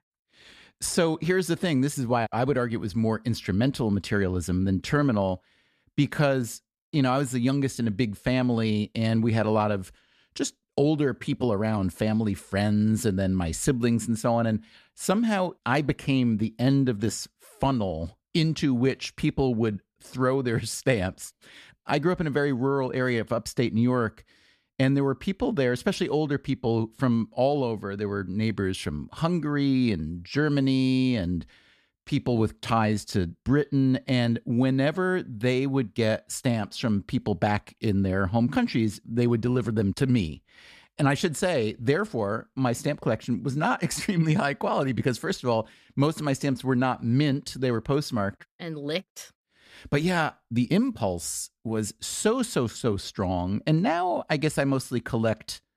So here's the thing this is why I would argue it was more instrumental materialism than terminal, because, you know, I was the youngest in a big family and we had a lot of. Older people around, family, friends, and then my siblings, and so on. And somehow I became the end of this funnel into which people would throw their stamps. I grew up in a very rural area of upstate New York, and there were people there, especially older people from all over. There were neighbors from Hungary and Germany and People with ties to Britain. And whenever they would get stamps from people back in their home countries, they would deliver them to me. And I should say, therefore, my stamp collection was not extremely high quality because, first of all, most of my stamps were not mint, they were postmarked and licked. But yeah, the impulse was so, so, so strong. And now I guess I mostly collect